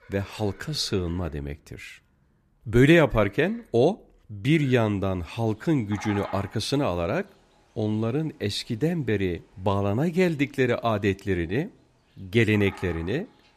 ve halka sığınma demektir. Böyle yaparken o, bir yandan halkın gücünü arkasına alarak onların eskiden beri bağlana geldikleri adetlerini, geleneklerini